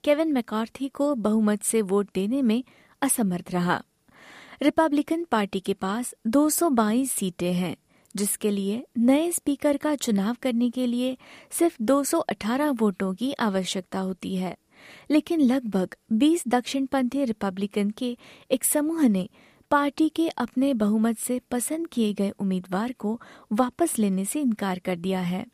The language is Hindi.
केविन मैकॉर्थी को बहुमत से वोट देने में असमर्थ रहा रिपब्लिकन पार्टी के पास 222 सीटें हैं जिसके लिए नए स्पीकर का चुनाव करने के लिए सिर्फ 218 वोटों की आवश्यकता होती है लेकिन लगभग 20 दक्षिण पंथी रिपब्लिकन के एक समूह ने पार्टी के अपने बहुमत से पसंद किए गए उम्मीदवार को वापस लेने से इनकार कर दिया है